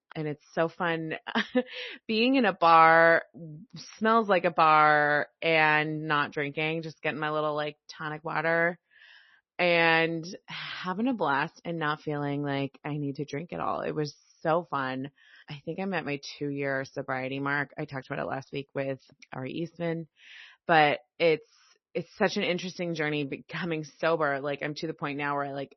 And it's so fun being in a bar, smells like a bar, and not drinking, just getting my little like tonic water and having a blast and not feeling like I need to drink at all. It was so fun. I think I'm at my two year sobriety mark. I talked about it last week with Ari Eastman but it's it's such an interesting journey becoming sober like i'm to the point now where I like